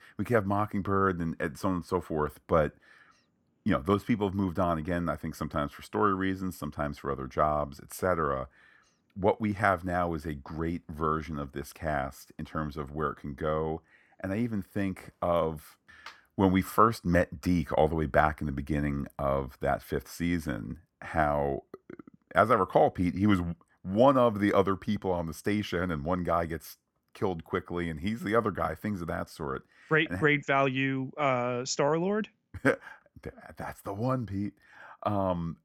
we could have mockingbird and so on and so forth but you know those people have moved on again i think sometimes for story reasons sometimes for other jobs etc what we have now is a great version of this cast in terms of where it can go and i even think of when we first met Deke, all the way back in the beginning of that fifth season, how, as I recall, Pete, he was one of the other people on the station, and one guy gets killed quickly, and he's the other guy, things of that sort. Great, and, great value, uh, Star Lord. that, that's the one, Pete. Um,